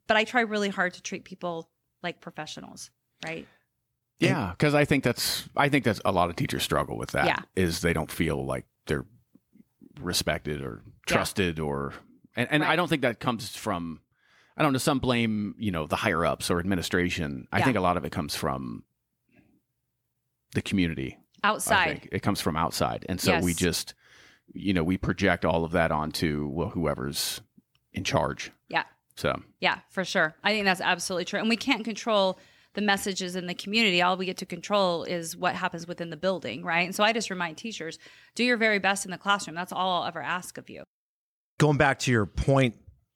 but i try really hard to treat people like professionals right yeah because and- i think that's i think that's a lot of teachers struggle with that yeah. is they don't feel like they're respected or trusted yeah. or and, and right. i don't think that comes from i don't know some blame you know the higher ups or administration yeah. i think a lot of it comes from the community Outside I think. it comes from outside. And so yes. we just, you know, we project all of that onto well whoever's in charge. Yeah. So Yeah, for sure. I think that's absolutely true. And we can't control the messages in the community. All we get to control is what happens within the building, right? And so I just remind teachers, do your very best in the classroom. That's all I'll ever ask of you. Going back to your point